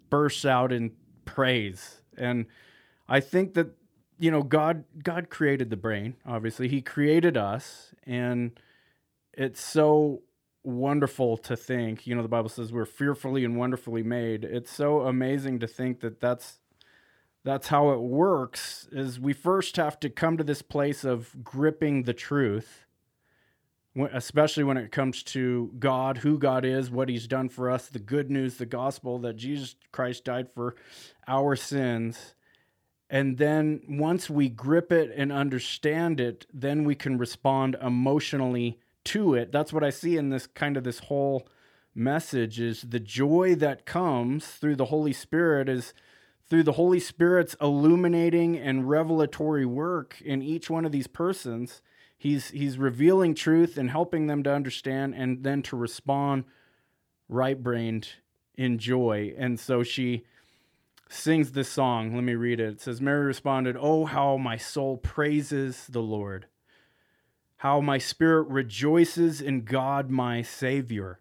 bursts out in praise and i think that you know god god created the brain obviously he created us and it's so wonderful to think you know the bible says we're fearfully and wonderfully made it's so amazing to think that that's that's how it works is we first have to come to this place of gripping the truth especially when it comes to god who god is what he's done for us the good news the gospel that jesus christ died for our sins and then once we grip it and understand it then we can respond emotionally to it that's what i see in this kind of this whole message is the joy that comes through the holy spirit is through the holy spirit's illuminating and revelatory work in each one of these persons he's he's revealing truth and helping them to understand and then to respond right-brained in joy and so she sings this song let me read it it says mary responded oh how my soul praises the lord how my spirit rejoices in God, my Savior.